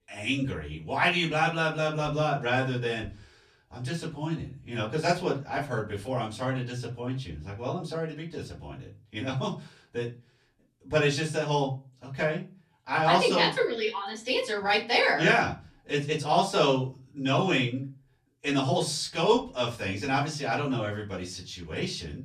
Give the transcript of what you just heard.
angry why do you blah blah blah blah blah rather than i'm disappointed you know because that's what i've heard before i'm sorry to disappoint you and it's like well i'm sorry to be disappointed you know that but, but it's just that whole okay I, also, I think that's a really honest answer right there. Yeah. It's it's also knowing in the whole scope of things, and obviously I don't know everybody's situation,